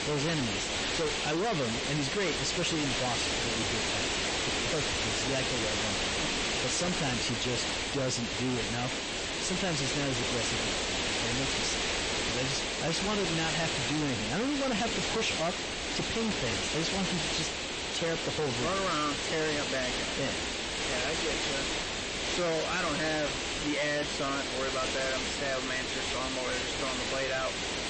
those enemies. So I love him, and he's great, especially in the boss that we did fight. It was perfect; it was exactly what I want. Mm-hmm. But sometimes he just doesn't do enough. Sometimes he's not as aggressive as I want, and it makes me sad because I just, I just want to not have to do anything. I don't even want to have to push up to ping things. I just want him to just tear up the whole room, run around tearing up bad guys. Yeah, yeah, I get you. So I don't have the ad, so I don't have to worry about that. I'm the mancer, so I'm over there just throwing the blade out.